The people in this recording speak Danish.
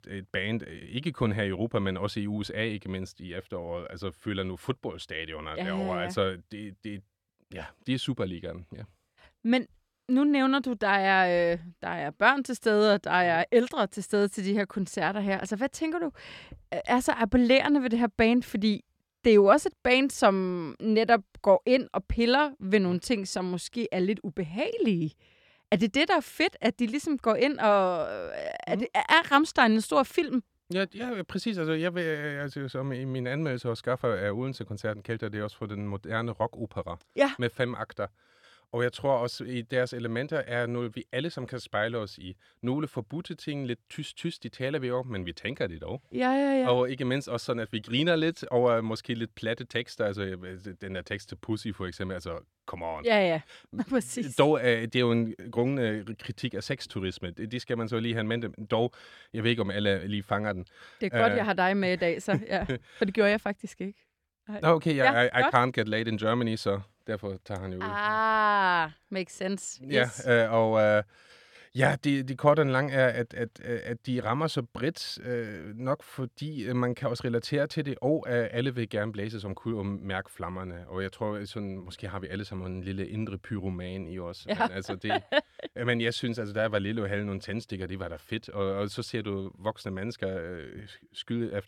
et band, ikke kun her i Europa, men også i USA, ikke mindst i efteråret, altså følger nu fodboldstadioner ja, ja, ja. derovre, altså det de, Ja, det er Superligaen, ja. Men nu nævner du, at der er, der er børn til stede, og der er ældre til stede til de her koncerter her. Altså, hvad tænker du er så appellerende ved det her band? Fordi det er jo også et band, som netop går ind og piller ved nogle ting, som måske er lidt ubehagelige. Er det det, der er fedt, at de ligesom går ind og... Er, det, er Ramstein en stor film? Ja, ja, præcis. Altså, jeg vil, altså, i min anmeldelse hos skaffer af Odense-koncerten, kaldte jeg det også for den moderne rockopera ja. med fem akter. Og jeg tror også, i deres elementer er noget, vi alle som kan spejle os i. Nogle forbudte ting, lidt tyst, tyst, de taler vi jo, men vi tænker det dog. Ja, ja, ja. Og ikke mindst også sådan, at vi griner lidt over måske lidt platte tekster. Altså den der tekst til Pussy, for eksempel. Altså, come on. Ja, ja, Præcis. Dog, uh, det er jo en grundende kritik af sexturisme. Det skal man så lige have med Dog, jeg ved ikke, om alle lige fanger den. Det er godt, uh, jeg har dig med i dag. Så, ja. for det gjorde jeg faktisk ikke. Okay, okay yeah, ja, I, I can't get laid in Germany, så... So. Derfor tager han jo ah, ud. Ah, makes sense. Yes. Ja, og, og ja, de, de korte og lange er, at, at, at de rammer så bredt nok, fordi man kan også relatere til det, og at alle vil gerne blæse som kul og mærke flammerne. Og jeg tror, sådan måske har vi alle sammen en lille indre pyroman i os. Ja. Men, altså, det men jeg synes, altså, der var lille og halv nogle tændstikker, det var da fedt. Og, og, så ser du voksne mennesker øh, skyde